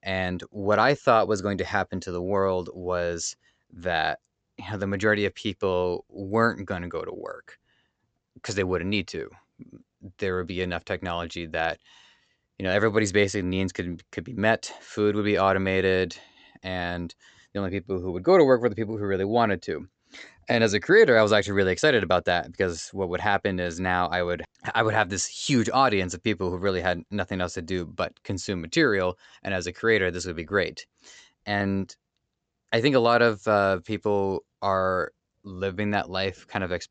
and what I thought was going to happen to the world was that you know, the majority of people weren't going to go to work because they wouldn't need to. There would be enough technology that you know everybody's basic needs could could be met, food would be automated, and the only people who would go to work were the people who really wanted to. And as a creator, I was actually really excited about that because what would happen is now i would I would have this huge audience of people who really had nothing else to do but consume material. And as a creator, this would be great. And I think a lot of uh, people are living that life kind of